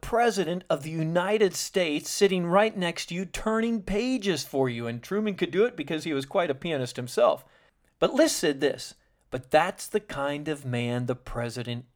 President of the United States sitting right next to you turning pages for you. And Truman could do it because he was quite a pianist himself. But List said this but that's the kind of man the President